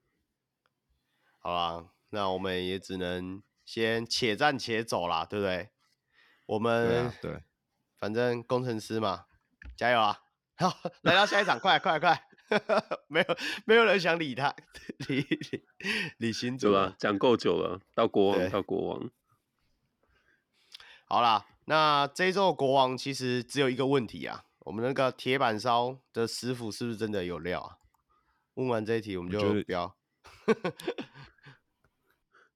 ，好啊，那我们也只能。先且战且走啦，对不对？我们、啊、对，反正工程师嘛，加油啊！好，来到下一场，快快快！没有没有人想理他，理理行者啊。讲够久了，到国王，到国王。好了，那这周国王其实只有一个问题啊，我们那个铁板烧的师傅是不是真的有料啊？问完这一题，我们就要。